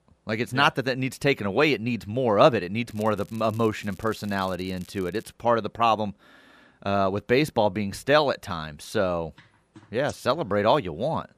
Like, it's yeah. not that that needs taken away, it needs more of it. It needs more of the emotion and personality into it. It's part of the problem uh, with baseball being stale at times. So, yeah, celebrate all you want.